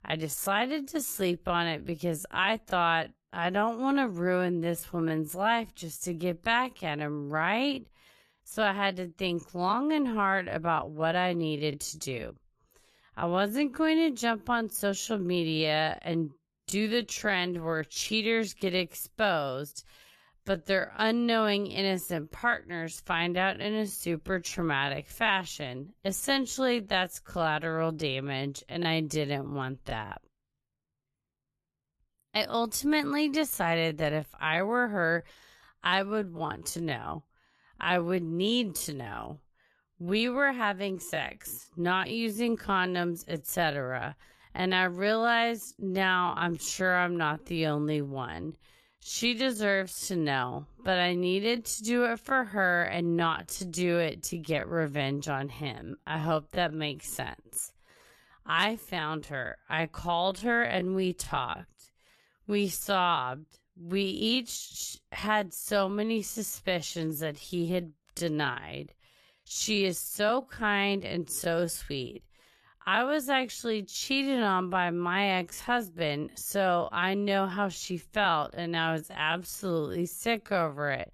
I decided to sleep on it because I thought, I don't want to ruin this woman's life just to get back at him, right? So I had to think long and hard about what I needed to do. I wasn't going to jump on social media and do the trend where cheaters get exposed, but their unknowing innocent partners find out in a super traumatic fashion. Essentially, that's collateral damage and I didn't want that. I ultimately decided that if I were her, I would want to know. I would need to know. We were having sex, not using condoms, etc. And I realized now I'm sure I'm not the only one. She deserves to know, but I needed to do it for her and not to do it to get revenge on him. I hope that makes sense. I found her. I called her and we talked. We sobbed. We each had so many suspicions that he had denied. She is so kind and so sweet. I was actually cheated on by my ex-husband, so I know how she felt and I was absolutely sick over it.